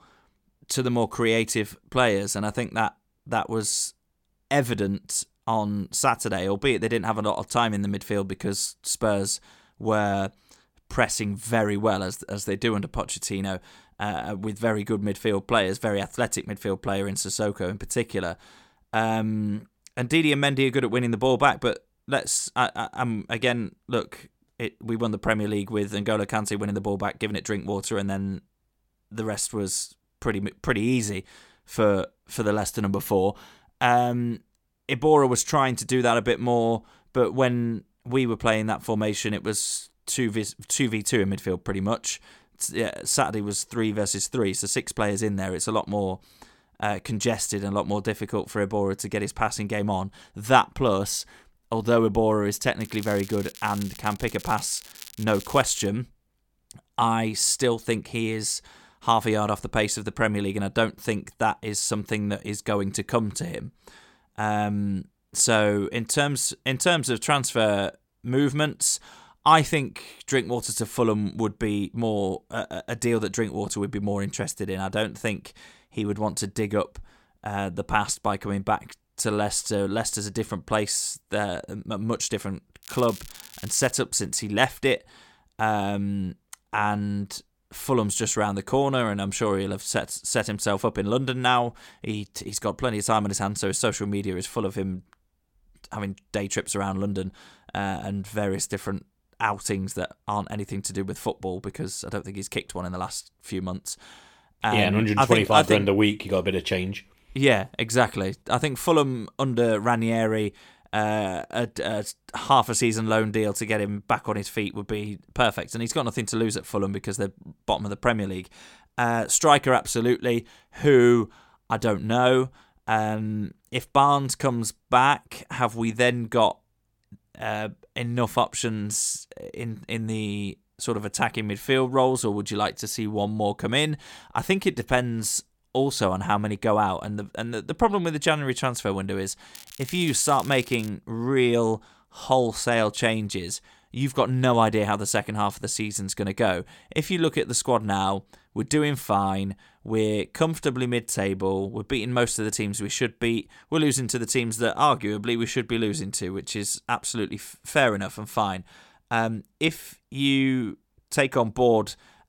to the more creative players, and I think that, that was evident on Saturday. Albeit they didn't have a lot of time in the midfield because Spurs were pressing very well as as they do under Pochettino, uh, with very good midfield players, very athletic midfield player in Sissoko in particular. Um, and Didi and Mendy are good at winning the ball back, but let's I am I, again look it. We won the Premier League with Angola Kante winning the ball back, giving it drink water, and then the rest was pretty pretty easy for for the Leicester number four. Um, Ibora was trying to do that a bit more, but when we were playing that formation, it was two v two v two in midfield pretty much. Yeah, Saturday was three versus three, so six players in there. It's a lot more. Uh, congested and a lot more difficult for Ebora to get his passing game on. That plus, although Ebora is technically very good and can pick a pass, no question, I still think he is half a yard off the pace of the Premier League, and I don't think that is something that is going to come to him. Um, so, in terms in terms of transfer movements, I think Drinkwater to Fulham would be more a, a deal that Drinkwater would be more interested in. I don't think he would want to dig up uh, the past by coming back to leicester. leicester's a different place, there, a much different club and set up since he left it. Um, and fulham's just round the corner and i'm sure he'll have set set himself up in london now. He, he's got plenty of time on his hands so his social media is full of him having day trips around london uh, and various different outings that aren't anything to do with football because i don't think he's kicked one in the last few months. Um, yeah, 125 grand a week. You got a bit of change. Yeah, exactly. I think Fulham under Ranieri, uh, a, a half a season loan deal to get him back on his feet would be perfect. And he's got nothing to lose at Fulham because they're bottom of the Premier League. Uh, striker, absolutely. Who I don't know. Um, if Barnes comes back, have we then got uh, enough options in in the? sort of attacking midfield roles or would you like to see one more come in? I think it depends also on how many go out and the and the, the problem with the January transfer window is if you start making real wholesale changes, you've got no idea how the second half of the season's going to go. If you look at the squad now, we're doing fine. We're comfortably mid-table. We're beating most of the teams we should beat. We're losing to the teams that arguably we should be losing to, which is absolutely f- fair enough and fine. Um, if you take on board